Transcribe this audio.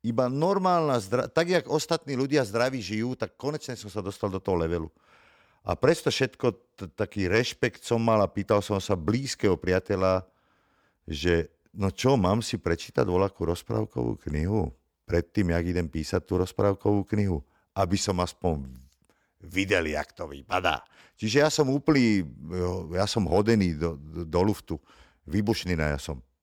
iba normálna, zdra... tak jak ostatní ľudia zdraví žijú, tak konečne som sa dostal do toho levelu. A presto všetko t- taký rešpekt som mal a pýtal som sa blízkeho priateľa, že no čo, mám si prečítať voľakú rozprávkovú knihu? Predtým, jak idem písať tú rozprávkovú knihu? Aby som aspoň videl, ak to vypadá. Čiže ja som úplný, ja som hodený do, do, do luftu. Vybušný na ja som.